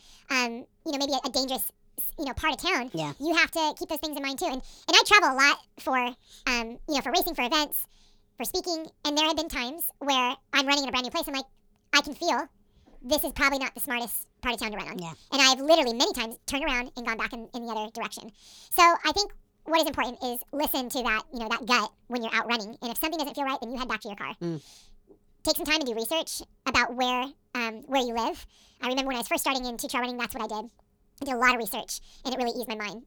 um you know maybe a, a dangerous you know part of town. Yeah. You have to keep those things in mind too. And and I travel a lot for um you know for racing for events for speaking and there have been times where i'm running in a brand new place i'm like i can feel this is probably not the smartest part of town to run on yeah and i've literally many times turned around and gone back in, in the other direction so i think what is important is listen to that you know that gut when you're out running and if something doesn't feel right then you head back to your car mm. Take some time and do research about where um, where you live. I remember when I was first starting into trail running, that's what I did. I did a lot of research, and it really eased my mind.